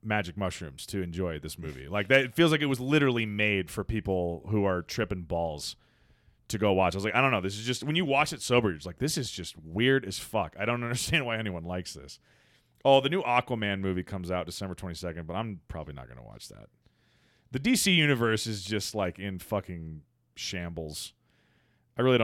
magic mushrooms to enjoy this movie. Like that, it feels like it was literally made for people who are tripping balls to go watch. I was like, I don't know. This is just when you watch it sober, you're just like, this is just weird as fuck. I don't understand why anyone likes this. Oh, the new Aquaman movie comes out December 22nd, but I'm probably not going to watch that. The DC universe is just like in fucking shambles. I really